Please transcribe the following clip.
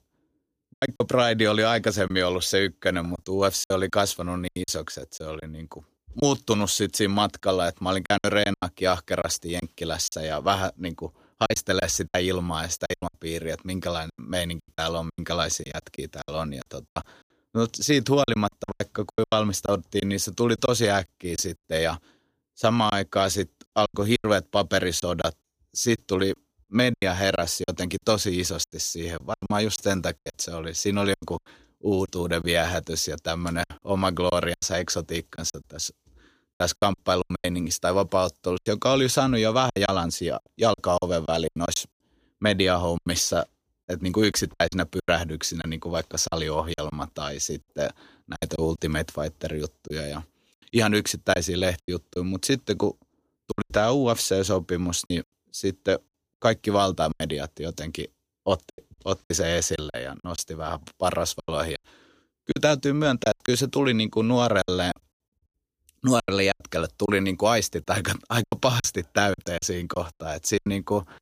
vaikka Pride oli aikaisemmin ollut se ykkönen, mutta UFC oli kasvanut niin isoksi, että se oli niin kuin muuttunut sit siinä matkalla. Että mä olin käynyt reenaakin ahkerasti Jenkkilässä ja vähän niin haistelee sitä ilmaa ja sitä ilmapiiriä, että minkälainen meininki täällä on, minkälaisia jätkiä täällä on ja tota, No siitä huolimatta, vaikka kuin valmistauttiin, niin se tuli tosi äkkiä sitten ja samaan aikaan sitten alkoi hirveät paperisodat. Sitten tuli media heräsi jotenkin tosi isosti siihen, varmaan just sen takia, että se oli. Siinä oli joku uutuuden viehätys ja tämmöinen oma gloriansa, eksotiikkansa tässä, tässä tai vapauttelussa, joka oli saanut jo vähän jalansia jalka oven väliin noissa mediahommissa Niinku yksittäisinä pyrähdyksinä, vaikka kuin niinku vaikka saliohjelma tai sitten näitä Ultimate Fighter-juttuja ja ihan yksittäisiä lehtijuttuja. Mutta sitten kun tuli tämä UFC-sopimus, niin sitten kaikki valtamediat jotenkin otti, otti se esille ja nosti vähän paras valoihin. Ja kyllä täytyy myöntää, että kyllä se tuli niinku nuorelle, nuorelle jätkelle, tuli niin aika, aika, pahasti täyteen siinä kohtaa. Että siinä, niinku,